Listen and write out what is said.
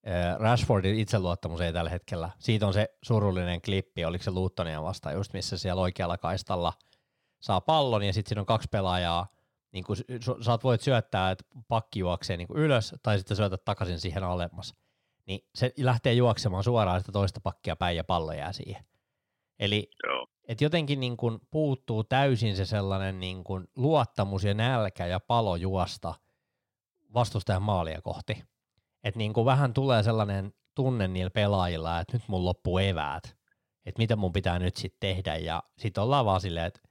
Rashfordin itseluottamus ei tällä hetkellä. Siitä on se surullinen klippi, oliko se Luuttoneen vasta, just missä siellä oikealla kaistalla saa pallon ja sitten siinä on kaksi pelaajaa. Niinku, sä voit syöttää, että pakki juoksee niinku, ylös tai sitten syötät takaisin siihen alemmassa niin se lähtee juoksemaan suoraan sitä toista pakkia päin, ja pallo jää siihen. Eli et jotenkin niin kun puuttuu täysin se sellainen niin kun luottamus ja nälkä ja palo juosta vastustajan maalia kohti. Et niin kun vähän tulee sellainen tunne niillä pelaajilla, että nyt mun loppuu eväät, että mitä mun pitää nyt sitten tehdä, ja sitten ollaan vaan silleen,